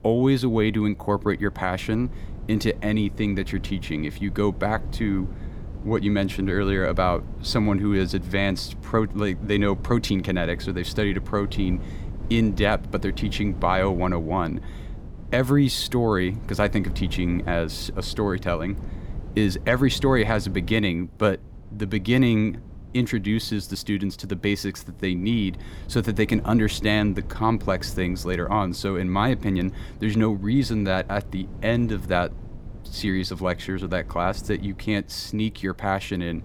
always a way to incorporate your passion into anything that you're teaching. If you go back to what you mentioned earlier about someone who is advanced, like they know protein kinetics or they've studied a protein in depth, but they're teaching Bio 101. Every story, because I think of teaching as a storytelling, is every story has a beginning, but the beginning introduces the students to the basics that they need so that they can understand the complex things later on. So in my opinion, there's no reason that at the end of that series of lectures or that class that you can't sneak your passion in